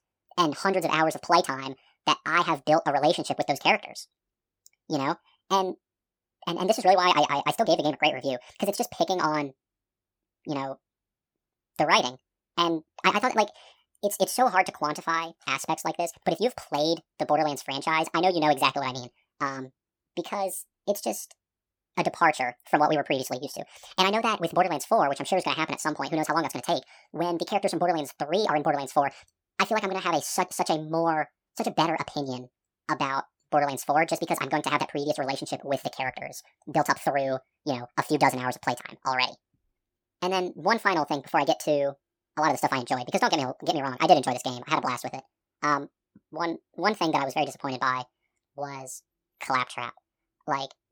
and hundreds of hours of playtime that I have built a relationship with those characters. You know, and and and this is really why I, I, I still gave the game a great review because it's just picking on, you know, the writing. And I, I thought, like, it's it's so hard to quantify aspects like this. But if you've played the Borderlands franchise, I know you know exactly what I mean, um, because it's just a departure from what we were previously used to. And I know that with Borderlands Four, which I'm sure is going to happen at some point, who knows how long that's going to take. When the characters from Borderlands Three are in Borderlands Four. I feel like I'm going to have a such such a more such a better opinion about Borderlands Four just because I'm going to have that previous relationship with the characters built up through you know a few dozen hours of playtime already. And then one final thing before I get to a lot of the stuff I enjoyed because don't get me get me wrong I did enjoy this game I had a blast with it. Um, one. One thing that I was very disappointed by was claptrap. Like